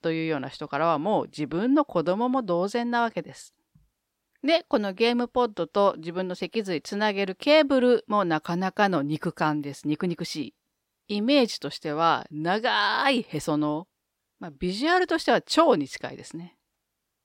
というような人からは、もう自分の子供も同然なわけです。で、このゲームポッドと自分の脊髄つなげるケーブルもなかなかの肉感です。肉肉しい。イメージとしては長いへその。まあ、ビジュアルとしては蝶に近いですね